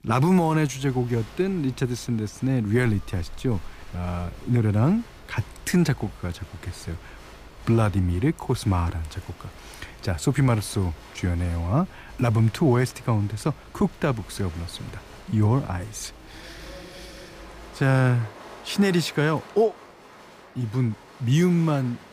라붐1의 주제곡이었던 리차드슨의 리얼리티 아시죠이 노래랑 같은 작곡가가 작곡했어요. 블라디미르 코스마르란 작곡가. 자 소피마르소 주연의 영화 라붐 2 OST 가운데서 쿡다북스가 불렀습니다. Your Eyes. 자 신혜리씨가요. 오 이분 미음만